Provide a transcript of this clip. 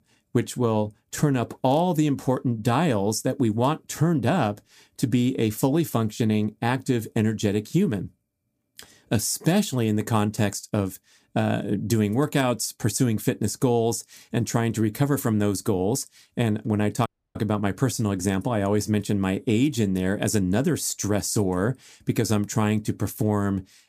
which will turn up all the important dials that we want turned up to be a fully functioning, active, energetic human, especially in the context of. Uh, doing workouts, pursuing fitness goals, and trying to recover from those goals. And when I talk about my personal example, I always mention my age in there as another stressor because I'm trying to perform